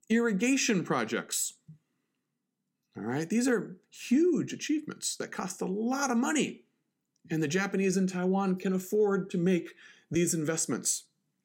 irrigation projects all right these are huge achievements that cost a lot of money and the japanese in taiwan can afford to make these investments.